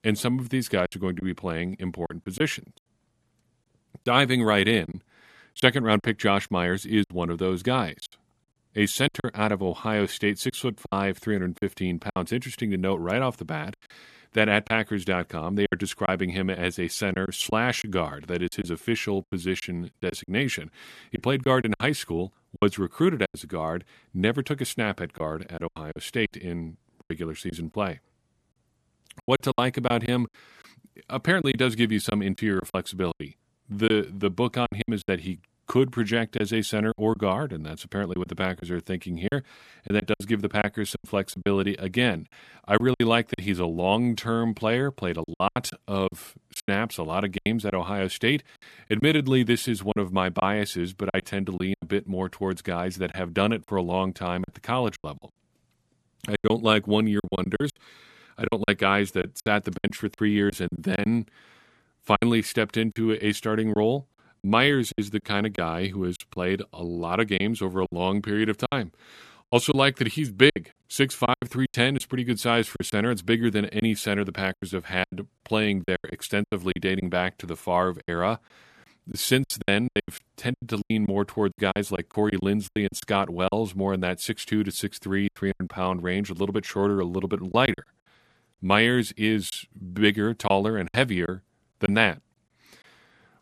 and some of these guys are going to be playing important positions. diving right in, second-round pick josh myers is one of those guys. A center out of Ohio State, six foot five, three hundred fifteen pounds. Interesting to note right off the bat that at Packers.com they are describing him as a center slash guard. That is his official position designation. He played guard in high school, was recruited as a guard, never took a snap at guard at Ohio State in regular season play. What to like about him? Apparently, it does give you some interior flexibility. the The book on him is that he. Could project as a center or guard, and that's apparently what the Packers are thinking here. And that does give the Packers some flexibility again. I really like that he's a long term player, played a lot of snaps, a lot of games at Ohio State. Admittedly, this is one of my biases, but I tend to lean a bit more towards guys that have done it for a long time at the college level. I don't like one year wonders. I don't like guys that sat the bench for three years and then finally stepped into a starting role. Myers is the kind of guy who has played a lot of games over a long period of time. Also, like that he's big. 6'5, 3'10 is pretty good size for a center. It's bigger than any center the Packers have had playing there extensively, dating back to the Favre era. Since then, they've tended to lean more towards guys like Corey Lindsley and Scott Wells, more in that 6'2 to 6'3, 300 pound range, a little bit shorter, a little bit lighter. Myers is bigger, taller, and heavier than that